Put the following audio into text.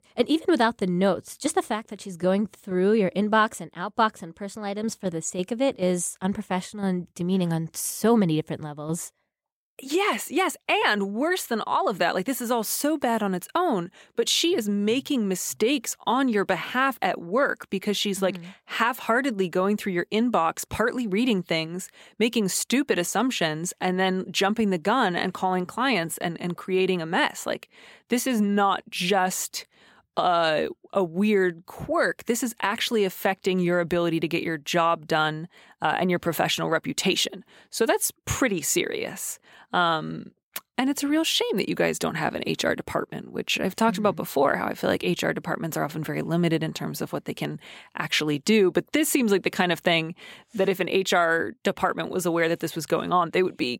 And even without the notes, just the fact that she's going through your inbox and outbox and personal items for the sake of it is unprofessional and demeaning on so many different levels. Yes, yes. And worse than all of that, like this is all so bad on its own, but she is making mistakes on your behalf at work because she's mm-hmm. like half heartedly going through your inbox, partly reading things, making stupid assumptions, and then jumping the gun and calling clients and, and creating a mess. Like, this is not just. Uh, a weird quirk. This is actually affecting your ability to get your job done uh, and your professional reputation. So that's pretty serious. Um, and it's a real shame that you guys don't have an HR department, which I've talked mm-hmm. about before how I feel like HR departments are often very limited in terms of what they can actually do. But this seems like the kind of thing that if an HR department was aware that this was going on, they would be